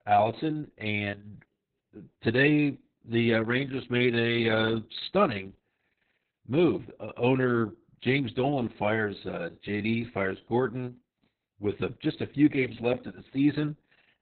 Allison, and today the uh, Rangers made a uh, stunning move. Uh, owner James Dolan fires uh, JD, fires Gorton. With a, just a few games left of the season,